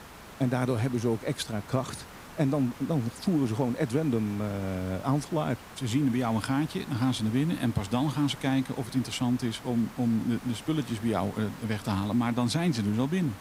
En daardoor hebben ze ook extra kracht. En dan, dan voeren ze gewoon ad-random uh, aanvallen uit. Ze zien er bij jou een gaatje, dan gaan ze naar binnen. En pas dan gaan ze kijken of het interessant is om, om de, de spulletjes bij jou weg te halen. Maar dan zijn ze dus al binnen.